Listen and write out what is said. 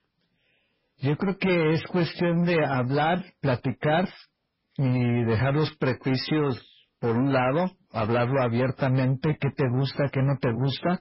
Yo creo que es cuestión de hablar, platicar. Y dejar los prejuicios por un lado, hablarlo abiertamente, qué te gusta, qué no te gusta